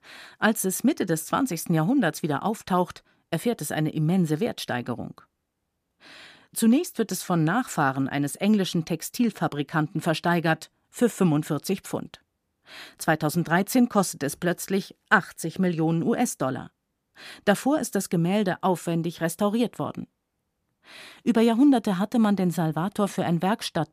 Als es Mitte des 20. Jahrhunderts wieder auftaucht, erfährt es eine immense Wertsteigerung. Zunächst wird es von Nachfahren eines englischen Textilfabrikanten versteigert für 45 Pfund. 2013 kostet es plötzlich 80 Millionen US-Dollar. Davor ist das Gemälde aufwendig restauriert worden. Über Jahrhunderte hatte man den Salvator für ein